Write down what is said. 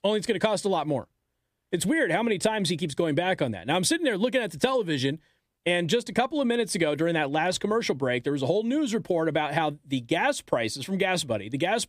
Only it's gonna cost a lot more. It's weird how many times he keeps going back on that. Now I'm sitting there looking at the television, and just a couple of minutes ago, during that last commercial break, there was a whole news report about how the gas prices from Gas Buddy, the gas